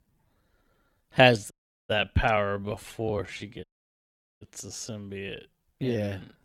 has that power before she gets a symbiote. Yeah.